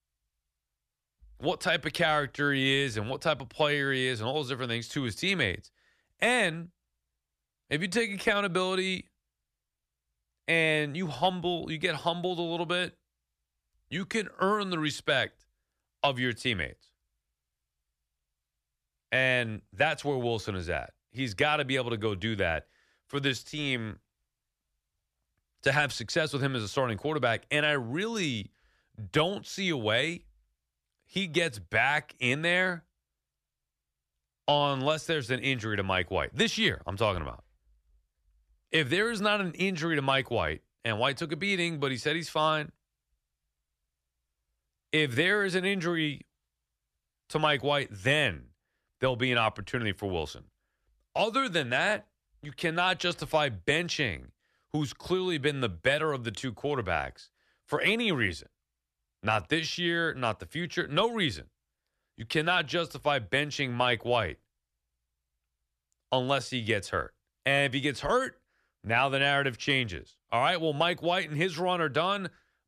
what type of character he is and what type of player he is, and all those different things to his teammates. And if you take accountability and you humble, you get humbled a little bit, you can earn the respect of your teammates. And that's where Wilson is at. He's got to be able to go do that for this team to have success with him as a starting quarterback. And I really don't see a way. He gets back in there unless there's an injury to Mike White. This year, I'm talking about. If there is not an injury to Mike White, and White took a beating, but he said he's fine. If there is an injury to Mike White, then there'll be an opportunity for Wilson. Other than that, you cannot justify benching who's clearly been the better of the two quarterbacks for any reason. Not this year, not the future, no reason. You cannot justify benching Mike White unless he gets hurt. And if he gets hurt, now the narrative changes. All right, well, Mike White and his run are done.